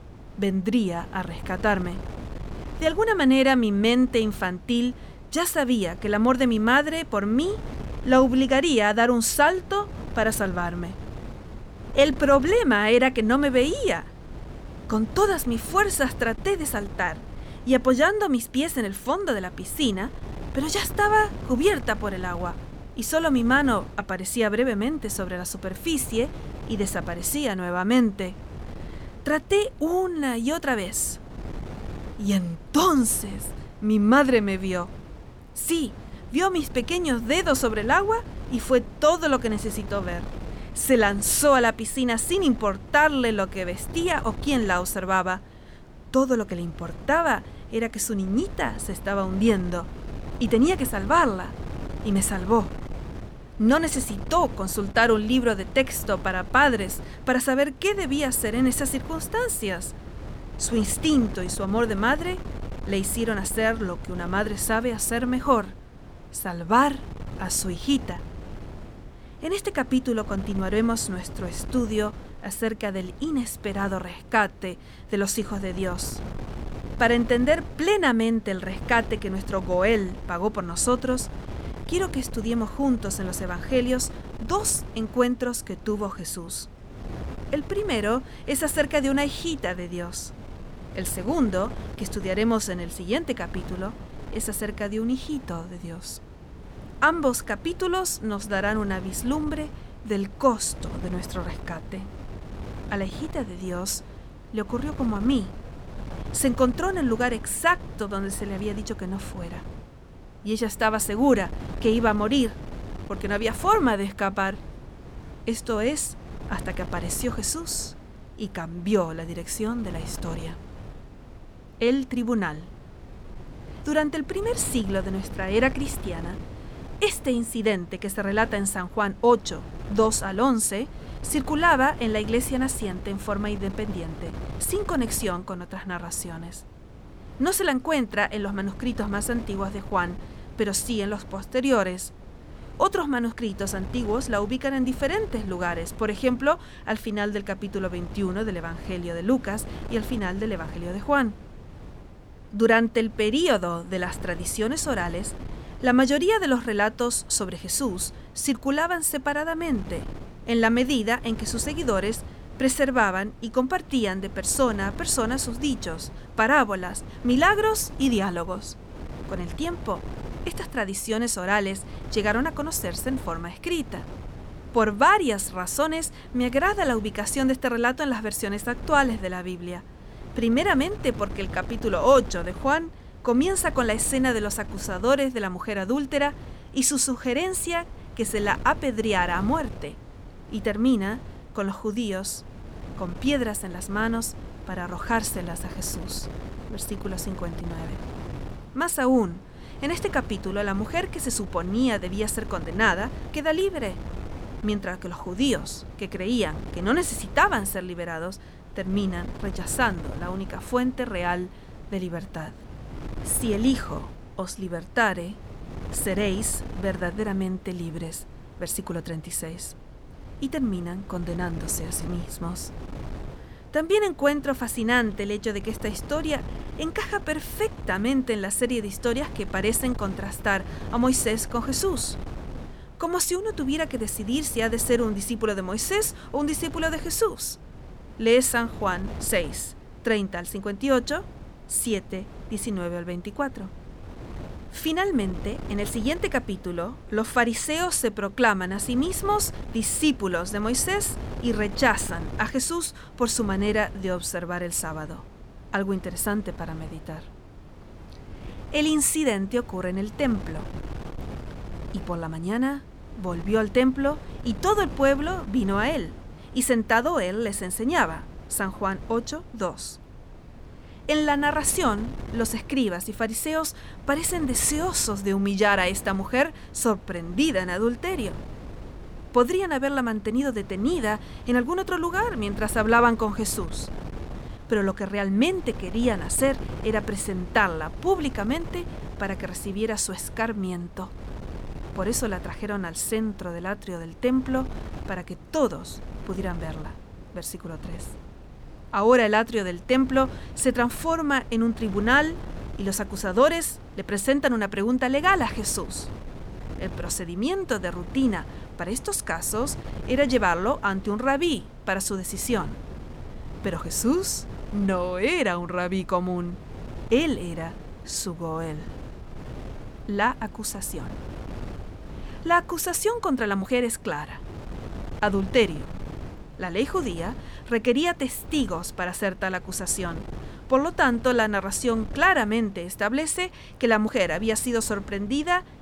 vendría a rescatarme. De alguna manera mi mente infantil ya sabía que el amor de mi madre por mí la obligaría a dar un salto para salvarme. El problema era que no me veía. Con todas mis fuerzas traté de saltar, y apoyando mis pies en el fondo de la piscina, pero ya estaba cubierta por el agua y solo mi mano aparecía brevemente sobre la superficie y desaparecía nuevamente. Traté una y otra vez. Y entonces mi madre me vio. Sí, vio mis pequeños dedos sobre el agua y fue todo lo que necesitó ver. Se lanzó a la piscina sin importarle lo que vestía o quién la observaba. Todo lo que le importaba era que su niñita se estaba hundiendo. Y tenía que salvarla, y me salvó. No necesitó consultar un libro de texto para padres para saber qué debía hacer en esas circunstancias. Su instinto y su amor de madre le hicieron hacer lo que una madre sabe hacer mejor, salvar a su hijita. En este capítulo continuaremos nuestro estudio acerca del inesperado rescate de los hijos de Dios. Para entender plenamente el rescate que nuestro Goel pagó por nosotros, quiero que estudiemos juntos en los Evangelios dos encuentros que tuvo Jesús. El primero es acerca de una hijita de Dios. El segundo, que estudiaremos en el siguiente capítulo, es acerca de un hijito de Dios. Ambos capítulos nos darán una vislumbre del costo de nuestro rescate. A la hijita de Dios le ocurrió como a mí. Se encontró en el lugar exacto donde se le había dicho que no fuera. Y ella estaba segura que iba a morir, porque no había forma de escapar. Esto es hasta que apareció Jesús y cambió la dirección de la historia. El tribunal. Durante el primer siglo de nuestra era cristiana, este incidente que se relata en San Juan 8. 2 al 11, circulaba en la iglesia naciente en forma independiente, sin conexión con otras narraciones. No se la encuentra en los manuscritos más antiguos de Juan, pero sí en los posteriores. Otros manuscritos antiguos la ubican en diferentes lugares, por ejemplo, al final del capítulo 21 del Evangelio de Lucas y al final del Evangelio de Juan. Durante el período de las tradiciones orales, la mayoría de los relatos sobre Jesús circulaban separadamente, en la medida en que sus seguidores preservaban y compartían de persona a persona sus dichos, parábolas, milagros y diálogos. Con el tiempo, estas tradiciones orales llegaron a conocerse en forma escrita. Por varias razones me agrada la ubicación de este relato en las versiones actuales de la Biblia. Primeramente, porque el capítulo 8 de Juan. Comienza con la escena de los acusadores de la mujer adúltera y su sugerencia que se la apedreara a muerte, y termina con los judíos con piedras en las manos para arrojárselas a Jesús. Versículo 59. Más aún, en este capítulo, la mujer que se suponía debía ser condenada queda libre, mientras que los judíos que creían que no necesitaban ser liberados terminan rechazando la única fuente real de libertad. Si el Hijo os libertare, seréis verdaderamente libres. Versículo 36. Y terminan condenándose a sí mismos. También encuentro fascinante el hecho de que esta historia encaja perfectamente en la serie de historias que parecen contrastar a Moisés con Jesús. Como si uno tuviera que decidir si ha de ser un discípulo de Moisés o un discípulo de Jesús. Lee San Juan 6, 30 al 58, 7. 19 al 24. Finalmente, en el siguiente capítulo, los fariseos se proclaman a sí mismos discípulos de Moisés y rechazan a Jesús por su manera de observar el sábado. Algo interesante para meditar. El incidente ocurre en el templo. Y por la mañana volvió al templo y todo el pueblo vino a él y sentado él les enseñaba. San Juan 8:2. En la narración, los escribas y fariseos parecen deseosos de humillar a esta mujer sorprendida en adulterio. Podrían haberla mantenido detenida en algún otro lugar mientras hablaban con Jesús. Pero lo que realmente querían hacer era presentarla públicamente para que recibiera su escarmiento. Por eso la trajeron al centro del atrio del templo para que todos pudieran verla. Versículo 3. Ahora el atrio del templo se transforma en un tribunal y los acusadores le presentan una pregunta legal a Jesús. El procedimiento de rutina para estos casos era llevarlo ante un rabí para su decisión. Pero Jesús no era un rabí común, él era su goel. La acusación. La acusación contra la mujer es clara. Adulterio. La ley judía requería testigos para hacer tal acusación. Por lo tanto, la narración claramente establece que la mujer había sido sorprendida